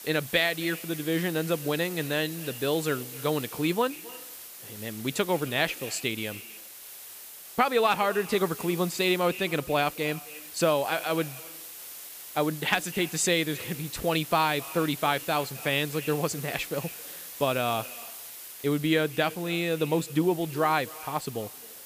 in a bad year for the division ends up winning, and then the Bills are going to Cleveland. Hey man, we took over Nashville Stadium. Probably a lot harder to take over Cleveland Stadium, I would think, in a playoff game. So I, I would I would hesitate to say there's going to be 35,000 fans like there was in Nashville, but uh it would be a definitely the most doable drive possible